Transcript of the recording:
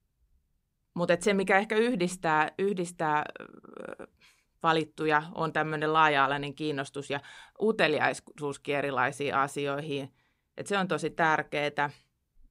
mutta se, mikä ehkä yhdistää, yhdistää, valittuja, on tämmöinen laaja-alainen kiinnostus ja uteliaisuuskin erilaisiin asioihin. Että se on tosi tärkeää.